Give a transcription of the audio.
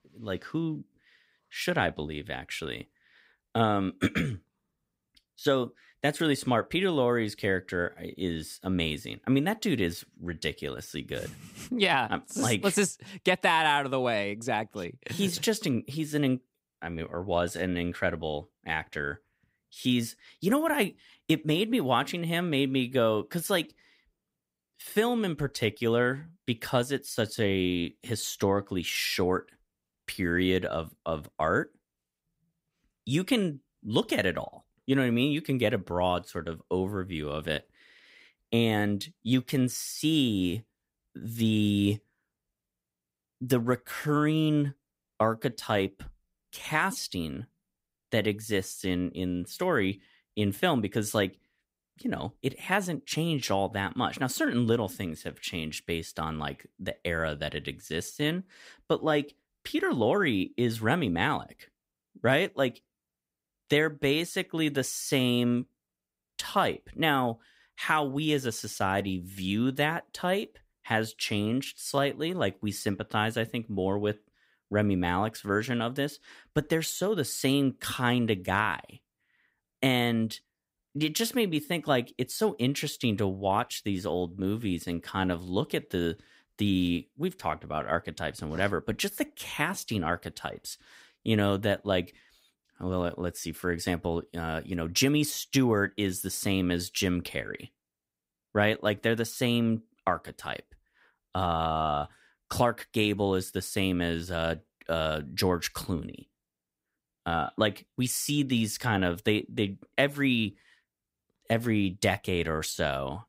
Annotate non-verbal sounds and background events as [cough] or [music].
like who should i believe actually um [clears throat] So that's really smart. Peter Laurie's character is amazing. I mean that dude is ridiculously good. [laughs] yeah. I'm, like, just, let's just get that out of the way exactly. [laughs] he's just in, he's an in, I mean or was an incredible actor. He's you know what I it made me watching him made me go cuz like film in particular because it's such a historically short period of, of art. You can look at it all you know what I mean? You can get a broad sort of overview of it and you can see the, the recurring archetype casting that exists in in story in film because like, you know, it hasn't changed all that much. Now certain little things have changed based on like the era that it exists in, but like Peter Laurie is Remy Malick, right? Like they're basically the same type. Now, how we as a society view that type has changed slightly. Like we sympathize, I think, more with Remy Malik's version of this, but they're so the same kind of guy. And it just made me think like it's so interesting to watch these old movies and kind of look at the the we've talked about archetypes and whatever, but just the casting archetypes, you know, that like well, let's see. For example, uh, you know Jimmy Stewart is the same as Jim Carrey, right? Like they're the same archetype. Uh, Clark Gable is the same as uh, uh, George Clooney. Uh, like we see these kind of they, they every every decade or so